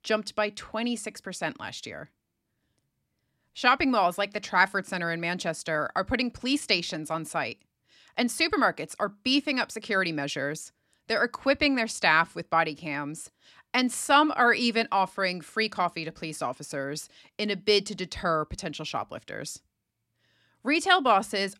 jumped by 26% last year. Shopping malls like the Trafford Center in Manchester are putting police stations on site. And supermarkets are beefing up security measures. They're equipping their staff with body cams. And some are even offering free coffee to police officers in a bid to deter potential shoplifters. Retail bosses